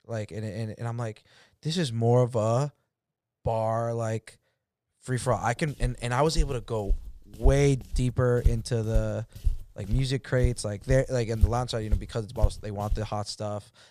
like and and, and i'm like this is more of a bar like free for all i can and and i was able to go way deeper into the like music crates, like they're, like in the lounge side, you know, because it's about they want the hot stuff,